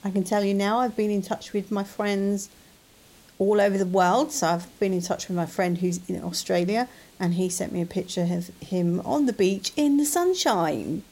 I can tell you now, I've been in touch with my friends all over the world. so i've been in touch with my friend who's in australia and he sent me a picture of him on the beach in the sunshine.